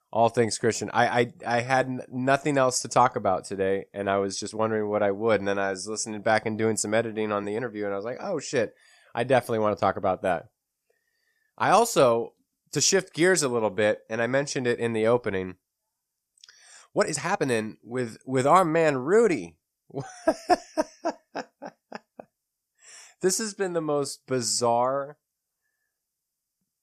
all things Christian. I I, I had n- nothing else to talk about today, and I was just wondering what I would. And then I was listening back and doing some editing on the interview, and I was like, oh shit, I definitely want to talk about that. I also to shift gears a little bit, and I mentioned it in the opening what is happening with, with our man Rudy this has been the most bizarre